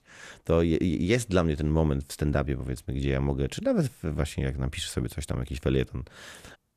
To jest dla mnie ten moment w stand-upie, powiedzmy, gdzie ja mogę, czy nawet właśnie jak napiszesz sobie coś tam, jakiś felieton,